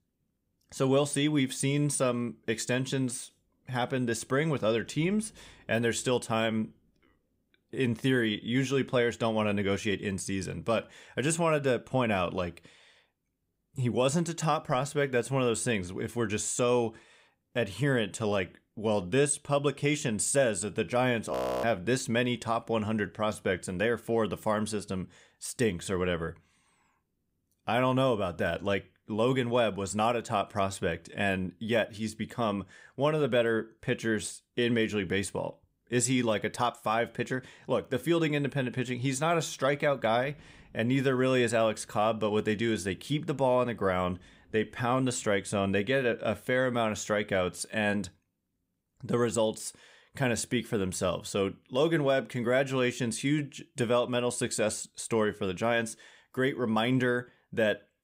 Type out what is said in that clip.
so we'll see. We've seen some extensions happen this spring with other teams and there's still time in theory. Usually players don't want to negotiate in season, but I just wanted to point out, like, he wasn't a top prospect. That's one of those things. If we're just so adherent to like, well, this publication says that the Giants have this many top 100 prospects and therefore the farm system stinks or whatever. I don't know about that. Like Logan Webb was not a top prospect and yet he's become one of the better pitchers in Major League Baseball. Is he like a top five pitcher? Look, the fielding independent pitching, he's not a strikeout guy and neither really is Alex Cobb. But what they do is they keep the ball on the ground. They pound the strike zone. They get a, a fair amount of strikeouts and the results kind of speak for themselves. So Logan Webb, congratulations. Huge developmental success story for the Giants. Great reminder that